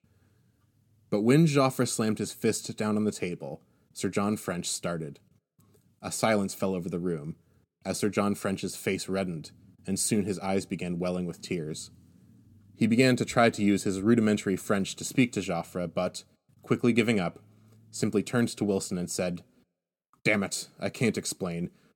But when Joffre slammed his fist down on the table, Sir John French started. A silence fell over the room as Sir John French's face reddened and soon his eyes began welling with tears. He began to try to use his rudimentary French to speak to Joffre, but Quickly giving up, simply turned to Wilson and said, Damn it, I can't explain.